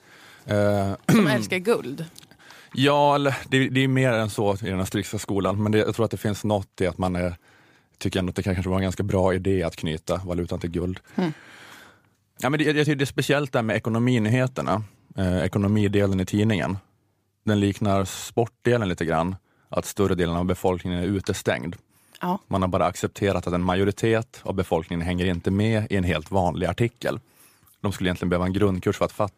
älskar guld? Ja, det är, det är mer än så i den här skolan. Men det, jag tror att det finns något i att man är, tycker att det kanske var en ganska bra idé att knyta valutan till guld. Mm. Ja, men det, jag tycker det är speciellt det med ekonominyheterna. Eh, ekonomidelen i tidningen. Den liknar sportdelen lite grann. Att större delen av befolkningen är utestängd. Mm. Man har bara accepterat att en majoritet av befolkningen hänger inte med i en helt vanlig artikel. De skulle egentligen behöva en grundkurs för att